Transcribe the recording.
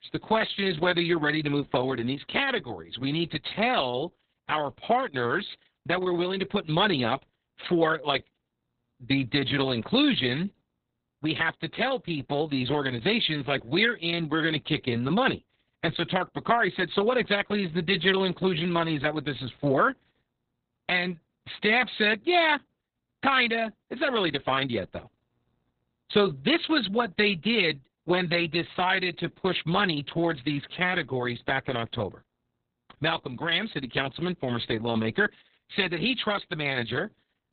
The question is whether you're ready to move forward in these categories. We need to tell our partners. That we're willing to put money up for like the digital inclusion. We have to tell people, these organizations, like we're in, we're going to kick in the money. And so Tark Bakari said, So, what exactly is the digital inclusion money? Is that what this is for? And staff said, Yeah, kind of. It's not really defined yet, though. So, this was what they did when they decided to push money towards these categories back in October. Malcolm Graham, city councilman, former state lawmaker, said that he trusts the manager